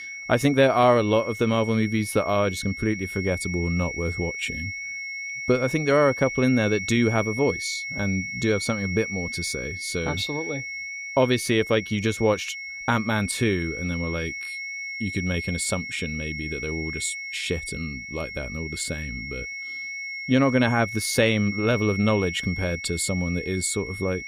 I think there are a lot of the Marvel movies that are just completely forgettable and not worth watching but i think there are a couple in there that do have a voice and do have something a bit more to say so absolutely obviously if like you just watched ant-man 2 and then were like you could make an assumption maybe that they're all just shit and like that and they're all the same but you're not going to have the same level of knowledge compared to someone that is sort of